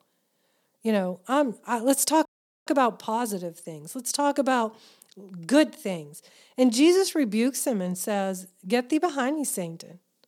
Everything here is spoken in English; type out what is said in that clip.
you know i'm I, let's talk about positive things let's talk about Good things. And Jesus rebukes him and says, Get thee behind me, Satan.